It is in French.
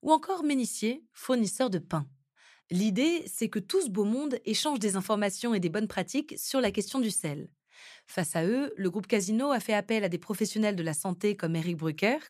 ou encore Ménissier, fournisseur de pain. L'idée, c'est que tout ce beau monde échange des informations et des bonnes pratiques sur la question du sel. Face à eux, le groupe Casino a fait appel à des professionnels de la santé comme Eric Brucker,